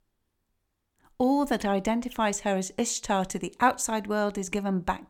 All that identifies her as Ishtar to the outside world is given back